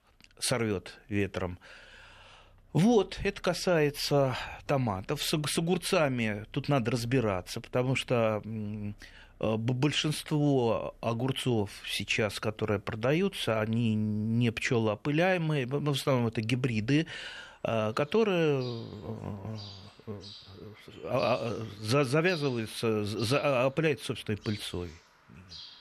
сорвет ветром. Вот, это касается томатов. С огурцами тут надо разбираться, потому что большинство огурцов сейчас, которые продаются, они не пчелоопыляемые. В основном это гибриды которые завязываются, опыляются собственной пыльцой.